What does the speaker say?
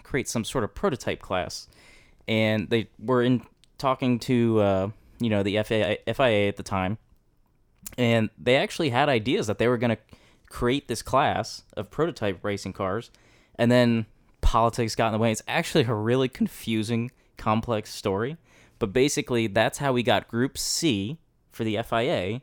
create some sort of prototype class." And they were in talking to uh, you know the FIA at the time, and they actually had ideas that they were gonna. Create this class of prototype racing cars, and then politics got in the way. It's actually a really confusing, complex story, but basically, that's how we got Group C for the FIA,